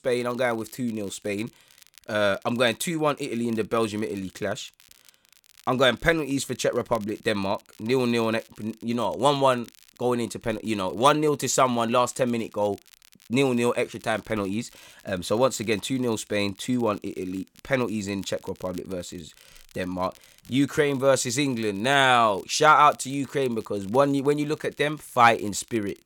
I'm going with 2 0 Spain. Uh, I'm going 2 1 Italy in the Belgium Italy clash. I'm going penalties for Czech Republic, Denmark. 0 0 you know, 1 1 going into penalty, you know, 1 0 to someone, last 10 minute goal. Nil, nil, extra time penalties. Um, so once again, two 0 Spain, two one Italy. Penalties in Czech Republic versus Denmark. Ukraine versus England. Now shout out to Ukraine because when you, when you look at them fight in spirit,